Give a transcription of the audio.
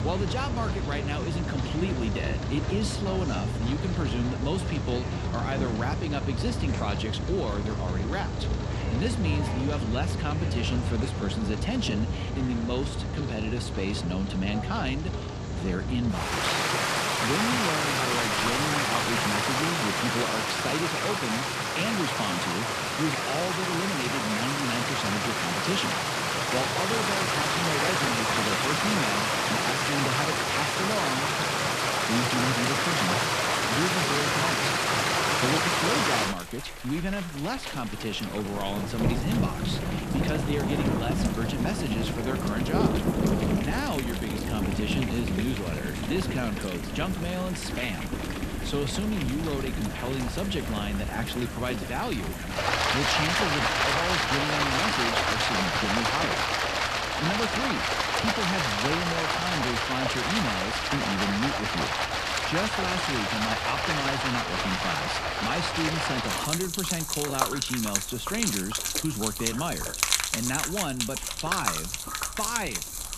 While the job market right now isn't completely dead, it is slow enough that you can presume that most people are either wrapping up existing projects or they're already wrapped. And this means that you have less competition for this person's attention in the most competitive space known to mankind, their inbox. When you learn how to write genuine outreach messages that people are excited to open and respond to, you've all but eliminated 99% of your competition. While others are attaching their resumes to their first email and asking to have it passed along, please do not be this person. You're just there to connect. But with the slow job market, you even have less competition overall in somebody's inbox because they are getting less urgent messages for their current job. Now your biggest competition is newsletters, discount codes, junk mail, and spam. So assuming you wrote a compelling subject line that actually provides value, the chances of eyeballs getting on your message are significantly higher. And number three, people have way more time to respond to your emails and even meet with you. Just last week in my optimizer networking class, my students sent 100% cold outreach emails to strangers whose work they admired. And not one, but five, five